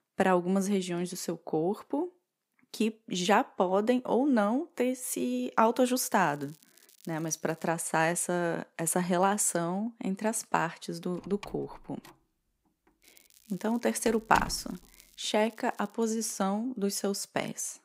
para algumas regiões do seu corpo. Que já podem ou não ter se autoajustado, né? mas para traçar essa, essa relação entre as partes do, do corpo. Então, o terceiro passo: checa a posição dos seus pés.